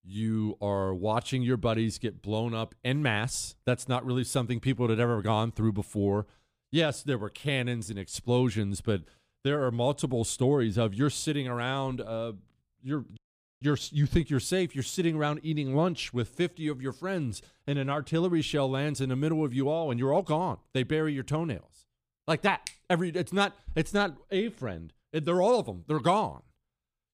you are watching your buddies get blown up en masse. That's not really something people had ever gone through before. Yes, there were cannons and explosions, but there are multiple stories of you're sitting around, uh, you're, you're, you think you're safe. You're sitting around eating lunch with 50 of your friends, and an artillery shell lands in the middle of you all, and you're all gone. They bury your toenails like that. Every, it's, not, it's not a friend, they're all of them, they're gone.